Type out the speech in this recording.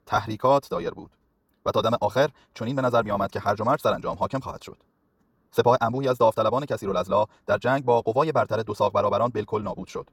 تحریکات دایر بود و تا دم آخر چنین به نظر می آمد که هر و سر سرانجام حاکم خواهد شد سپاه انبوهی از داوطلبان کثیر الاذلا در جنگ با قوای برتر دو ساق برابران بالکل نابود شد